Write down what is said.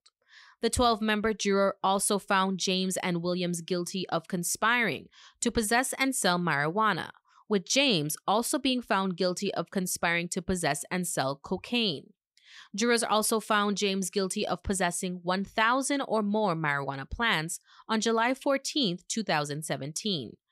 The 12 member juror also found James and Williams guilty of conspiring to possess and sell marijuana, with James also being found guilty of conspiring to possess and sell cocaine. Jurors also found James guilty of possessing 1,000 or more marijuana plants on July 14, 2017.